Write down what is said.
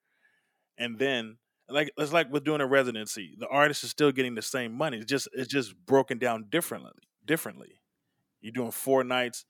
and then like it's like with doing a residency the artist is still getting the same money it's just it's just broken down differently differently you're doing four nights